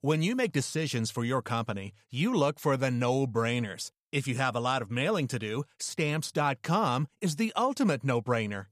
When you make decisions for your company, you look for the no-brainers. If you have a lot of mailing to do, stamps.com is the ultimate no-brainer.